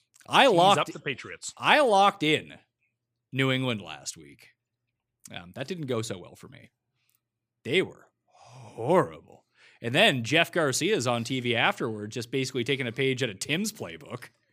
i He's locked up the patriots i locked in new england last week um, that didn't go so well for me they were horrible and then jeff garcia's on tv afterward just basically taking a page out of tim's playbook